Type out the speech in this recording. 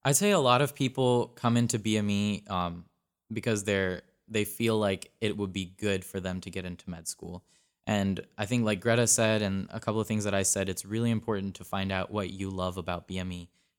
I'd say a lot of people come into BME um, because they're they feel like it would be good for them to get into med school. And I think, like Greta said, and a couple of things that I said, it's really important to find out what you love about BME.